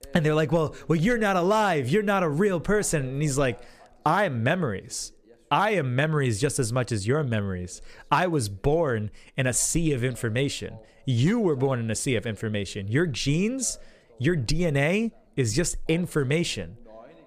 and they're like well well you're not alive you're not a real person and he's like i am memories i am memories just as much as your memories i was born in a sea of information you were born in a sea of information your genes your dna is just information